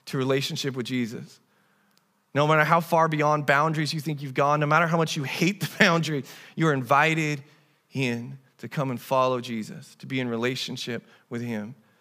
to relationship with Jesus. No matter how far beyond boundaries you think you've gone, no matter how much you hate the boundary, you're invited in to come and follow Jesus, to be in relationship with Him,